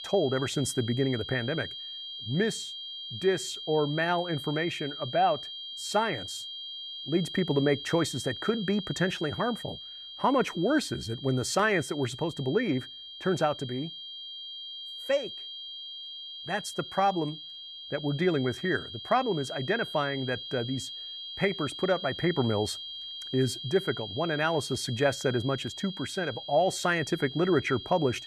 told ever since the beginning of the pandemic, mis, dis, or mal information about science leads people to make choices that could be potentially harmful, how much worse is it when the science that we're supposed to believe turns out to be fake? That's the problem that we're dealing with here. The problem is identifying that uh, these papers put out by paper mills is difficult. One analysis suggests that as much as 2% of all scientific literature published